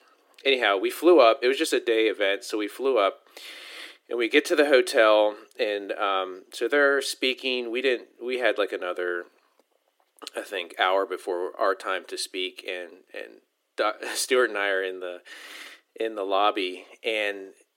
Anyhow, we flew up, it was just a day event. So we flew up and we get to the hotel and um so they're speaking. We didn't we had like another, I think, hour before our time to speak, and and Do- Stuart and I are in the in the lobby, and